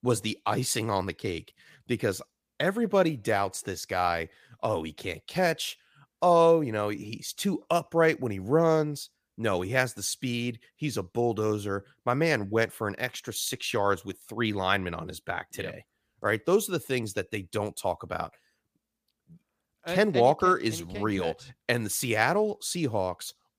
was the icing on the cake because everybody doubts this guy. Oh, he can't catch. Oh, you know, he's too upright when he runs. No, he has the speed. He's a bulldozer. My man went for an extra six yards with three linemen on his back today. All yeah. right. Those are the things that they don't talk about. And, Ken and Walker can, is can real. Can and the Seattle Seahawks